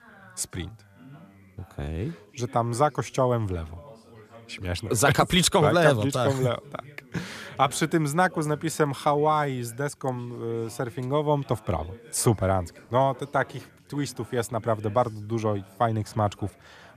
Sprint. Okej. Okay. Że tam za kościołem w lewo. Śmieszne. Za kapliczką w lewo. Za kapliczką w lewo, kapliczką tak. W lewo, tak. A przy tym znaku z napisem Hawaii z deską surfingową, to w prawo. Super, anskie. No, te, takich twistów jest naprawdę bardzo dużo i fajnych smaczków